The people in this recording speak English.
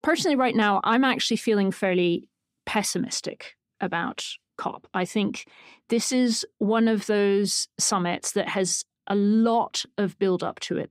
Personally, right now, I'm actually feeling fairly pessimistic about COP. I think this is one of those summits that has a lot of build up to it